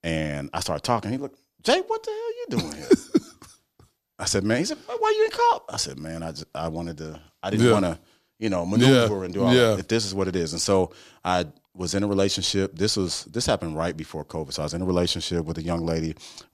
And I started talking. He looked, Jay, what the hell are you doing here? I said, man, he said, why you didn't I said, man, I just, I wanted to, I didn't yeah. want to, you know, maneuver yeah. her and do all that. Yeah. This is what it is. And so I was in a relationship. This was, this happened right before COVID. So I was in a relationship with a young lady.